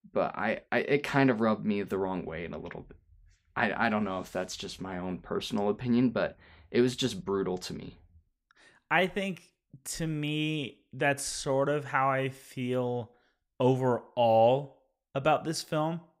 But I, I it kind of rubbed me the wrong way in a little bit. i I don't know if that's just my own personal opinion, but it was just brutal to me. I think to me, that's sort of how I feel overall about this film,